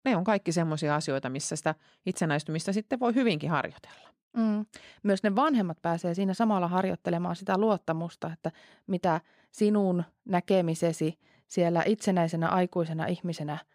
ne on kaikki semmoisia asioita, missä sitä itsenäistymistä sitten voi hyvinkin harjoitella. Mm. Myös ne vanhemmat pääsee siinä samalla harjoittelemaan sitä luottamusta, että mitä sinun näkemisesi siellä itsenäisenä aikuisena ihmisenä